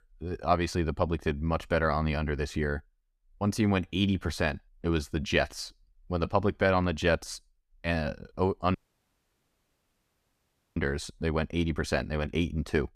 Obviously, the public did much better on the under this year. One team went eighty percent. It was the Jets when the public bet on the Jets. And uh, unders they went eighty percent. They went eight and two.